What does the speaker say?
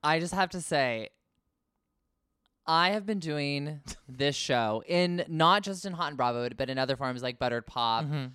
i just have to say i have been doing this show in not just in hot and bravo but in other forms like buttered pop mm-hmm.